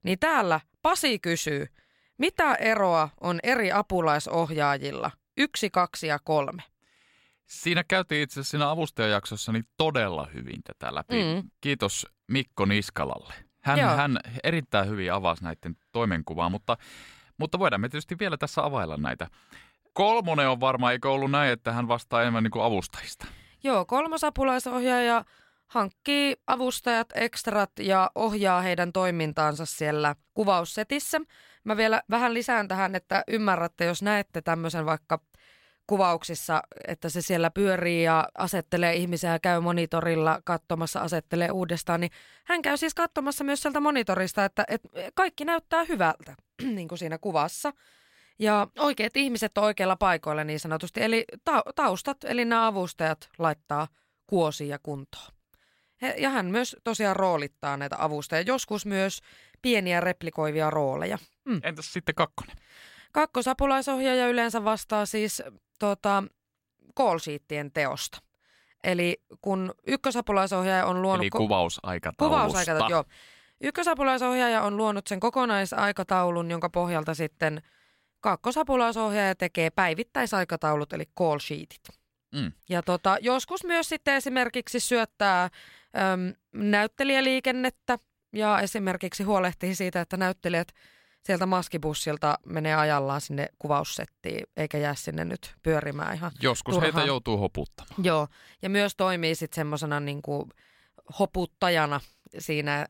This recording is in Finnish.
Niin täällä Pasi kysyy, mitä eroa on eri apulaisohjaajilla? Yksi, kaksi ja kolme. Siinä käytiin itse asiassa siinä niin todella hyvin tätä läpi. Mm. Kiitos Mikko Niskalalle. Hän, hän erittäin hyvin avasi näiden toimenkuvaa, mutta, mutta voidaan me tietysti vielä tässä availla näitä. Kolmone on varmaan, eikö ollut näin, että hän vastaa enemmän niin kuin avustajista. Joo, kolmas apulaisohjaaja. Hankkii avustajat, ekstrat ja ohjaa heidän toimintaansa siellä kuvaussetissä. Mä vielä vähän lisään tähän, että ymmärrätte, jos näette tämmöisen vaikka kuvauksissa, että se siellä pyörii ja asettelee ihmisiä ja käy monitorilla katsomassa, asettelee uudestaan. niin Hän käy siis katsomassa myös sieltä monitorista, että, että kaikki näyttää hyvältä niin kuin siinä kuvassa. Ja oikeat ihmiset on oikeilla paikoilla niin sanotusti, eli ta- taustat, eli nämä avustajat laittaa kuosi ja kuntoon. Ja hän myös tosiaan roolittaa näitä avustajia. Joskus myös pieniä replikoivia rooleja. Entäs sitten kakkonen? Kakkosapulaisohjaaja yleensä vastaa siis tota, call sheetien teosta. Eli kun ykkösapulaisohjaaja on luonut... Eli kuvausaikataulusta. Ko- kuvausaikataulusta. Joo. Ykkösapulaisohjaaja on luonut sen kokonaisaikataulun, jonka pohjalta sitten kakkosapulaisohjaaja tekee päivittäisaikataulut eli call sheetit. Mm. Ja tota, joskus myös sitten esimerkiksi syöttää ähm, näyttelijäliikennettä ja esimerkiksi huolehtii siitä, että näyttelijät sieltä maskibussilta menee ajallaan sinne kuvaussettiin eikä jää sinne nyt pyörimään ihan. Joskus tuohan. heitä joutuu hoputtamaan. Joo, ja myös toimii sitten semmoisena niin hoputtajana siinä